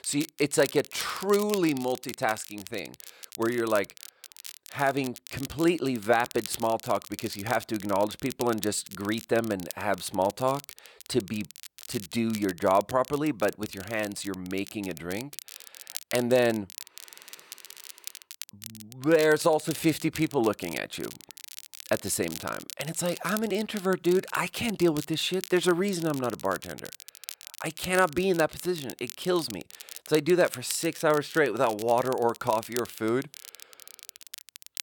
So you, it's like a truly multitasking thing where you're like. Having completely vapid small talk because you have to acknowledge people and just greet them and have small talk to be to do your job properly, but with your hands, you're making a drink. And then there's also 50 people looking at you at the same time. And it's like, I'm an introvert, dude. I can't deal with this shit. There's a reason I'm not a bartender. I cannot be in that position. It kills me. So I do that for six hours straight without water or coffee or food.